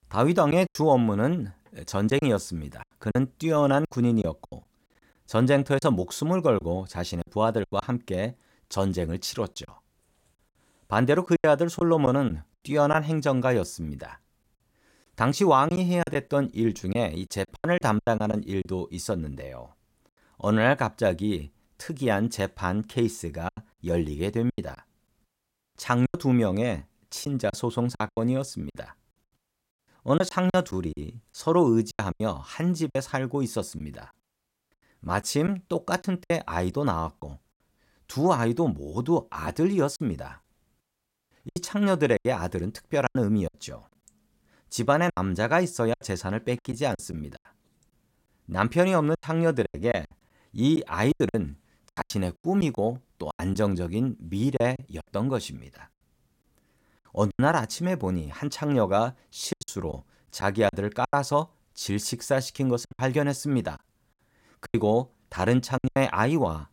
다위당의주 업무는 전쟁이었습니다. 그는 뛰어난 군인이었고 전쟁터에서 목숨을 걸고 자신의 부하들과 함께 전쟁을 치렀죠. 반대로 그의 아들 솔로몬은 뛰어난 행정가였습니다. 당시 왕이 해야 됐던 일 중에 이 재판을 담당하는 일도 있었는데요. 어느 날 갑자기 특이한 재판 케이스가 열리게 됩니다. 장녀 두 명의 친자 소송 사건이었습니다. 어느 창녀 둘이 서로 의지하며 한 집에 살고 있었습니다. 마침 똑같은 때 아이도 나왔고 두 아이도 모두 아들이었습니다. 이 창녀들에게 아들은 특별한 의미였죠. 집안에 남자가 있어야 재산을 뺏기지 않습니다. 남편이 없는 창녀들에게 이 아이들은 자신의 꿈이고 또 안정적인 미래였던 것입니다. 어느 날 아침에 보니 한 창녀가 실수로 자기 아들을 깔아서 질식사시킨 것을 발견했습니다. 그리고 다른 창녀의 아이와